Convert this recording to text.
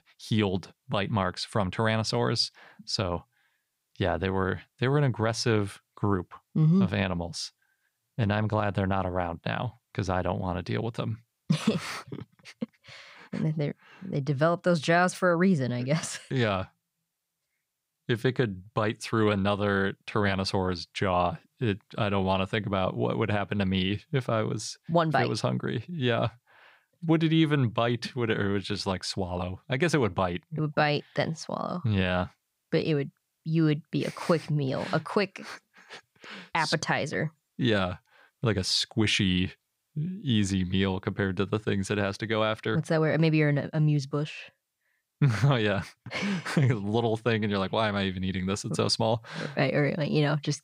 healed bite marks from tyrannosaurs. So yeah, they were they were an aggressive group mm-hmm. of animals. And I'm glad they're not around now because I don't want to deal with them. they they developed those jaws for a reason, I guess. yeah. If it could bite through another tyrannosaur's jaw, it I don't want to think about what would happen to me if I was one bite I was hungry. Yeah. Would it even bite? Would it, or it would just like swallow? I guess it would bite. It would bite then swallow. Yeah, but it would—you would be a quick meal, a quick appetizer. Yeah, like a squishy, easy meal compared to the things it has to go after. what's that where maybe you're in a, a muse bush. oh yeah, like a little thing, and you're like, why am I even eating this? It's right. so small. Right, or right. like, you know, just